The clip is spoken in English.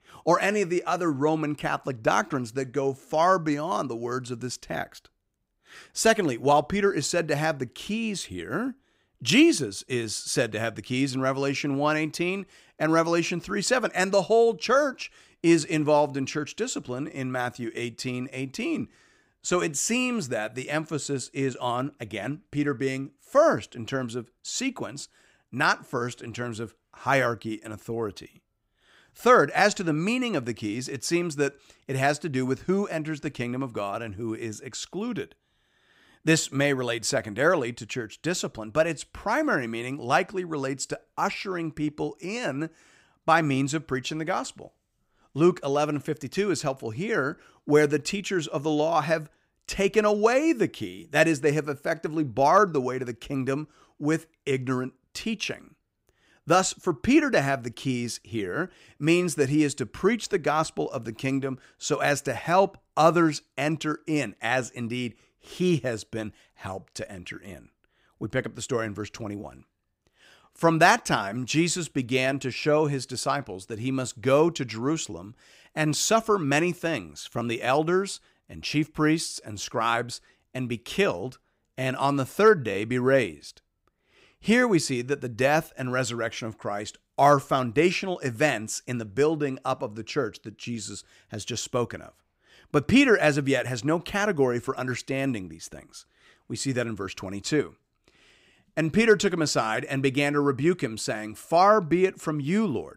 or any of the other roman catholic doctrines that go far beyond the words of this text secondly while peter is said to have the keys here jesus is said to have the keys in revelation 1:18 and revelation 3:7 and the whole church is involved in church discipline in Matthew 18, 18. So it seems that the emphasis is on, again, Peter being first in terms of sequence, not first in terms of hierarchy and authority. Third, as to the meaning of the keys, it seems that it has to do with who enters the kingdom of God and who is excluded. This may relate secondarily to church discipline, but its primary meaning likely relates to ushering people in by means of preaching the gospel. Luke 11, 52 is helpful here, where the teachers of the law have taken away the key. That is, they have effectively barred the way to the kingdom with ignorant teaching. Thus, for Peter to have the keys here means that he is to preach the gospel of the kingdom so as to help others enter in, as indeed he has been helped to enter in. We pick up the story in verse 21. From that time, Jesus began to show his disciples that he must go to Jerusalem and suffer many things from the elders and chief priests and scribes and be killed and on the third day be raised. Here we see that the death and resurrection of Christ are foundational events in the building up of the church that Jesus has just spoken of. But Peter, as of yet, has no category for understanding these things. We see that in verse 22. And Peter took him aside and began to rebuke him, saying, Far be it from you,